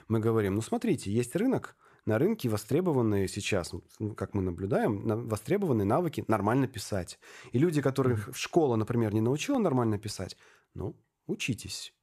мы говорим, ну смотрите, есть рынок, на рынке востребованные сейчас, как мы наблюдаем, на, востребованные навыки нормально писать. И люди, которых mm-hmm. школа, например, не научила нормально писать, ну, учитесь.